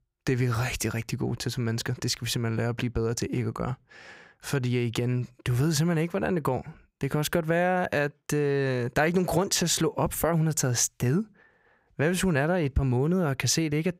Det er vi rigtig, rigtig gode til som mennesker. Det skal vi simpelthen lære at blive bedre til ikke at gøre. Fordi igen, du ved simpelthen ikke, hvordan det går. Det kan også godt være, at øh, der er ikke nogen grund til at slå op, før hun har taget sted. Hvad hvis hun er der i et par måneder og kan se, at det ikke er